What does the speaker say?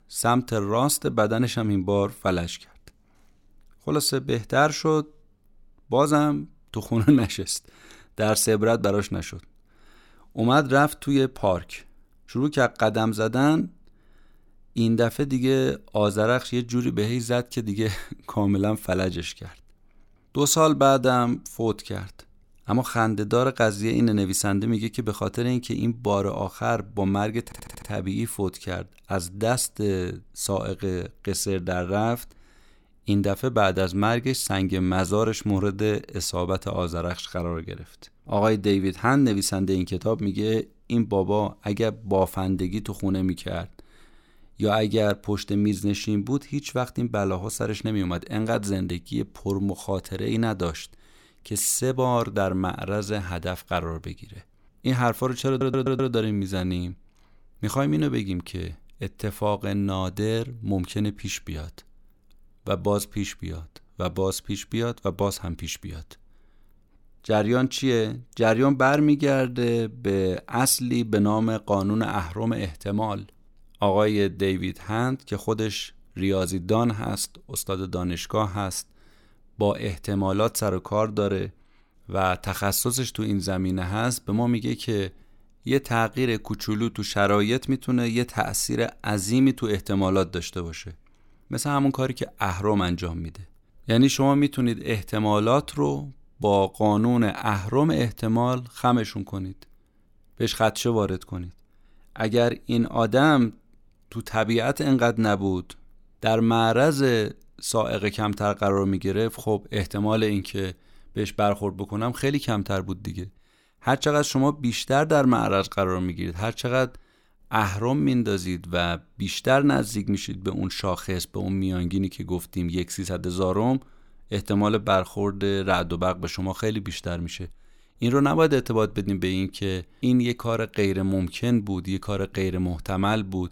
سمت راست بدنش هم این بار فلش کرد خلاصه بهتر شد بازم تو خونه نشست در سبرت براش نشد اومد رفت توی پارک شروع که قدم زدن این دفعه دیگه آزرخش یه جوری به زد که دیگه کاملا فلجش کرد دو سال بعدم فوت کرد اما خندهدار قضیه اینه نویسنده این نویسنده میگه که به خاطر اینکه این بار آخر با مرگ طبیعی فوت کرد از دست سائق قصر در رفت این دفعه بعد از مرگش سنگ مزارش مورد اصابت آزرخش قرار گرفت آقای دیوید هن نویسنده این کتاب میگه این بابا اگر بافندگی تو خونه میکرد یا اگر پشت میز بود هیچ وقت این بلاها سرش نمیومد انقدر زندگی پر مخاطره ای نداشت که سه بار در معرض هدف قرار بگیره این حرفا رو چرا داریم میزنیم؟ میخوایم اینو بگیم که اتفاق نادر ممکنه پیش بیاد و باز پیش بیاد و باز پیش بیاد و باز هم پیش بیاد جریان چیه؟ جریان بر میگرده به اصلی به نام قانون اهرم احتمال آقای دیوید هند که خودش ریاضیدان هست استاد دانشگاه هست با احتمالات سر و کار داره و تخصصش تو این زمینه هست به ما میگه که یه تغییر کوچولو تو شرایط میتونه یه تأثیر عظیمی تو احتمالات داشته باشه مثل همون کاری که اهرام انجام میده یعنی شما میتونید احتمالات رو با قانون اهرام احتمال خمشون کنید بهش خدشه وارد کنید اگر این آدم تو طبیعت انقدر نبود در معرض سائق کمتر قرار میگرفت خب احتمال اینکه بهش برخورد بکنم خیلی کمتر بود دیگه هر چقدر شما بیشتر در معرض قرار میگیرید هر چقدر اهرم میندازید و بیشتر نزدیک میشید به اون شاخص به اون میانگینی که گفتیم یک سیصد هزارم احتمال برخورد رد و برق به شما خیلی بیشتر میشه این رو نباید اعتباد بدیم به این که این یک کار غیر ممکن بود یک کار غیر محتمل بود